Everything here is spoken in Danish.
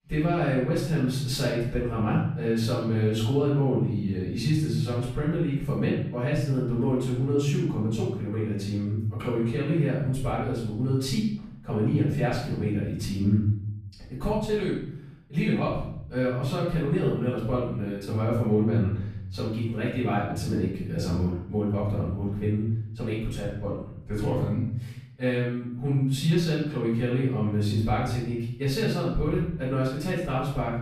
Det var West Ham's Said Ben Benrahma, som scorede et mål i, i sidste sæsons Premier League for mænd, hvor hastigheden blev målt til 107,2 km i timen. Og Chloe Kelly her, hun sparkede altså med 110,79 km i timen. Et kort tilløb, et lille hop, og så kanonerede hun ellers bolden til højre for målmanden, som gik den rigtige vej, men simpelthen ikke altså mål målkvinden, mål som ikke kunne tage bolden. Det tror jeg fanden. Um, hun siger selv, Chloe Kelly, om uh, sin sparketeknik, jeg ser sådan på det, at når jeg skal tage et straffespark,